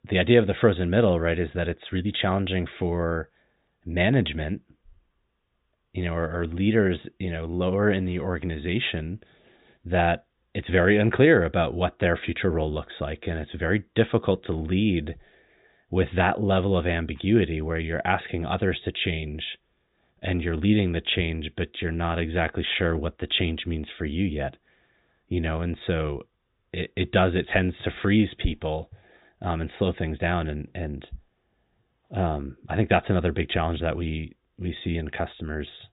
the idea of the frozen middle right is that it's really challenging for management, you know, or, or leaders, you know, lower in the organization that it's very unclear about what their future role looks like and it's very difficult to lead with that level of ambiguity where you're asking others to change and you're leading the change but you're not exactly sure what the change means for you yet you know and so it, it does it tends to freeze people um, and slow things down and, and um, i think that's another big challenge that we we see in customers